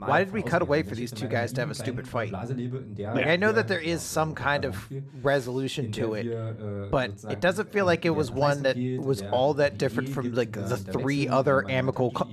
why did we cut away for these two guys to have a stupid fight? Like, yeah. I know that there is some kind of resolution to it, but it doesn't feel like it was one that was all that different from like the three other amicable